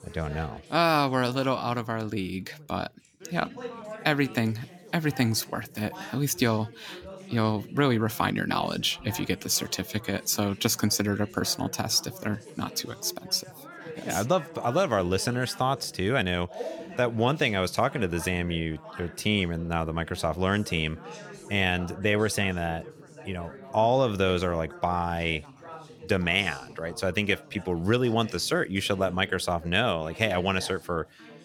I don't know uh, we're a little out of our league but yeah everything everything's worth it at least you'll you'll really refine your knowledge if you get the certificate so just consider it a personal test if they're not too expensive i guess yeah, i love i love our listeners thoughts too i know that one thing i was talking to the xamu team and now the microsoft learn team and they were saying that you know all of those are like by demand right so i think if people really want the cert you should let microsoft know like hey i want to cert for